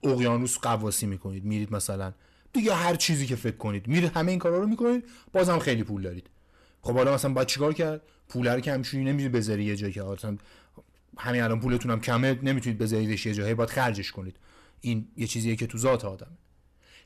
اقیانوس قواسی میکنید میرید مثلا دیگه هر چیزی که فکر کنید میرید همه این کارا رو میکنید بازم خیلی پول دارید خب حالا مثلا بعد چیکار کرد پولا رو که همینجوری بذاری یه جایی که همین الان پولتونم هم نمیتونید بذاریدش یه جایی خرجش کنید این یه چیزیه که تو